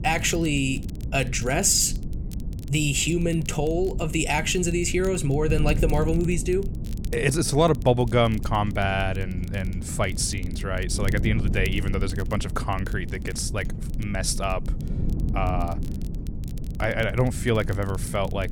actually address the human toll of the actions of these heroes more than like the Marvel movies do. It's, it's a lot of bubblegum combat and, and fight scenes right so like at the end of the day even though there's like a bunch of concrete that gets like messed up uh, i i don't feel like i've ever felt